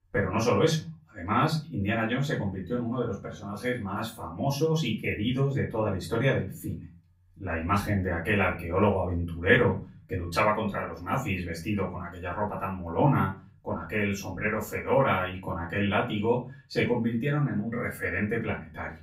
Pero no solo eso. Además, Indiana Jones se convirtió en uno de los personajes más famosos y queridos de toda la historia del cine. La imagen de aquel arqueólogo aventurero que luchaba contra los nazis vestido con aquella ropa tan molona, con aquel sombrero Fedora y con aquel látigo, se convirtieron en un referente planetario.